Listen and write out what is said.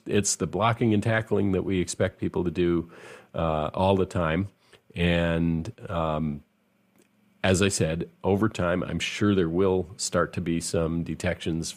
it's the blocking and tackling that we expect people to do uh all the time. And um As I said, over time, I'm sure there will start to be some detections